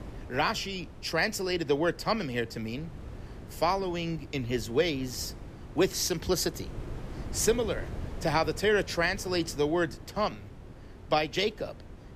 Rashi translated the word tamim here to mean following in his ways with simplicity. Similar. To how the Torah translates the word tum by Jacob,